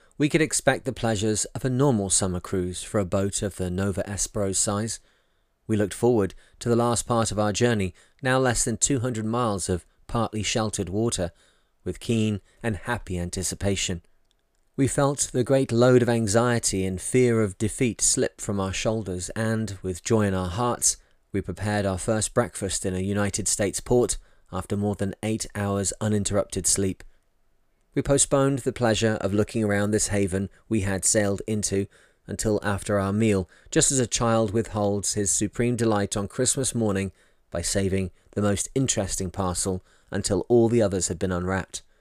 we could expect the pleasures of a normal summer cruise for a boat of the Nova Esperos size. We looked forward to the last part of our journey, now less than 200 miles of partly sheltered water. With keen and happy anticipation. We felt the great load of anxiety and fear of defeat slip from our shoulders, and, with joy in our hearts, we prepared our first breakfast in a United States port after more than eight hours' uninterrupted sleep. We postponed the pleasure of looking around this haven we had sailed into until after our meal, just as a child withholds his supreme delight on Christmas morning by saving the most interesting parcel. Until all the others had been unwrapped.